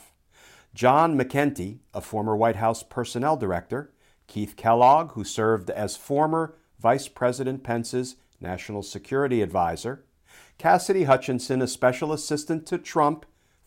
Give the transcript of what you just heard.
John McKenty, a former White House personnel director, Keith Kellogg, who served as former Vice President Pence's. National Security Advisor, Cassidy Hutchinson, a special assistant to Trump